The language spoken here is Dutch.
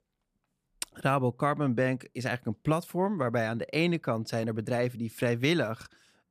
Rabo Carbon Bank is eigenlijk een platform waarbij aan de ene kant zijn er bedrijven die vrijwillig uh,